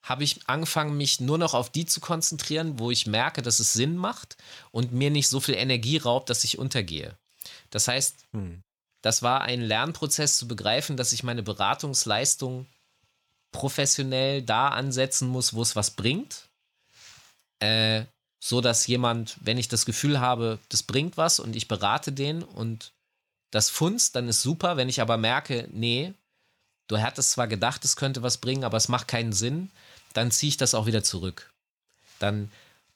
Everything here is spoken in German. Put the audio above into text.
habe ich angefangen, mich nur noch auf die zu konzentrieren, wo ich merke, dass es Sinn macht und mir nicht so viel Energie raubt, dass ich untergehe. Das heißt, hm, das war ein Lernprozess zu begreifen, dass ich meine Beratungsleistung professionell da ansetzen muss, wo es was bringt. Äh, so, dass jemand, wenn ich das Gefühl habe, das bringt was und ich berate den und das funzt, dann ist super. Wenn ich aber merke, nee, du hättest zwar gedacht, es könnte was bringen, aber es macht keinen Sinn, Dann ziehe ich das auch wieder zurück. Dann,